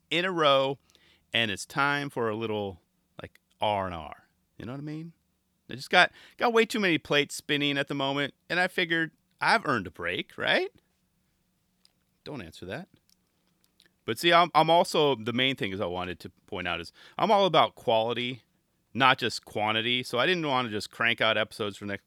in a row and it's time for a little like r&r you know what i mean i just got got way too many plates spinning at the moment and i figured i've earned a break right don't answer that but see I'm, I'm also the main thing is i wanted to point out is i'm all about quality not just quantity so i didn't want to just crank out episodes for the